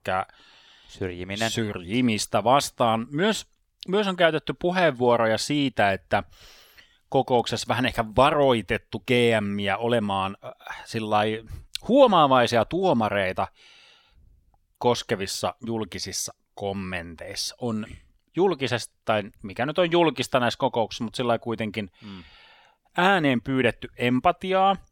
syrjiminen. syrjimistä vastaan. Myös, myös, on käytetty puheenvuoroja siitä, että kokouksessa vähän ehkä varoitettu gm ja olemaan äh, sillai, huomaavaisia tuomareita koskevissa julkisissa kommenteissa. On julkisesta, tai mikä nyt on julkista näissä kokouksissa, mutta sillä kuitenkin mm. ääneen pyydetty empatiaa,